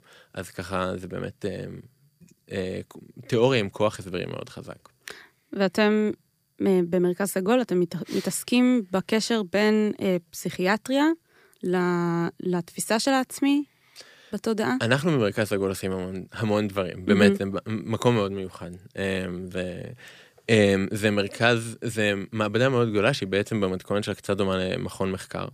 אז ככה זה באמת, uh, uh, תיאוריה עם כוח הסברים מאוד חזק. ואתם, uh, במרכז סגול, אתם מת, מתעסקים בקשר בין uh, פסיכיאטריה לתפיסה של העצמי? בתודעה? אנחנו במרכז הגול עושים המון, המון דברים, mm-hmm. באמת, זה מקום מאוד מיוחד. וזה מרכז, זה מעבדה מאוד גדולה, שהיא בעצם במתכונת שלה קצת דומה למכון מחקר,